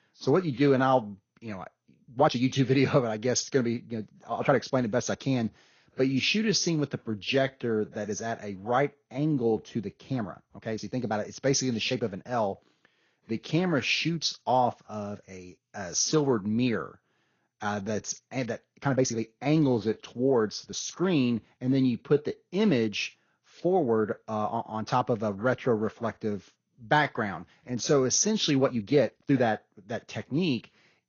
So what you do, and I'll you know watch a YouTube video of it. I guess it's gonna be you know I'll, I'll try to explain it best I can. But you shoot a scene with the projector that is at a right angle to the camera. Okay, so you think about it. It's basically in the shape of an L. The camera shoots off of a, a silvered mirror uh, that's that kind of basically angles it towards the screen, and then you put the image forward uh, on top of a retroreflective background. And so, essentially, what you get through that that technique